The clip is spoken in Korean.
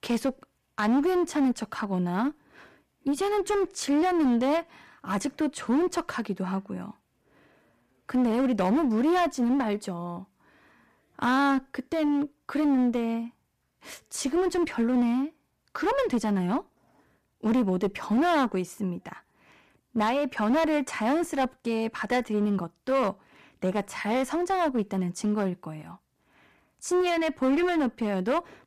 계속 안 괜찮은 척 하거나 이제는 좀 질렸는데 아직도 좋은 척 하기도 하고요. 근데 우리 너무 무리하지는 말죠. 아 그땐 그랬는데 지금은 좀 별로네 그러면 되잖아요 우리 모두 변화하고 있습니다 나의 변화를 자연스럽게 받아들이는 것도 내가 잘 성장하고 있다는 증거일 거예요 신예은의 볼륨을 높여도